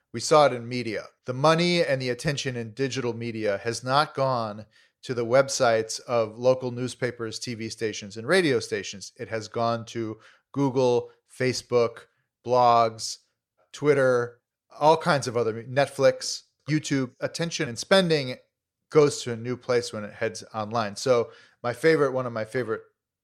We saw it in media. The money and the attention in digital media has not gone to the websites of local newspapers, TV stations and radio stations. It has gone to Google, Facebook, blogs, Twitter, all kinds of other Netflix, YouTube attention and spending goes to a new place when it heads online. So, my favorite one of my favorite